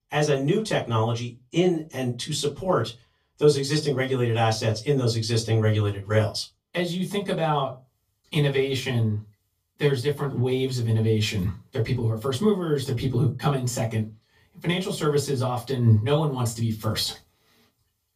as a new technology in and to support those existing regulated assets in those existing regulated rails. As you think about innovation, there's different waves of innovation. There are people who are first movers, there are people who come in second. In financial services often, no one wants to be first,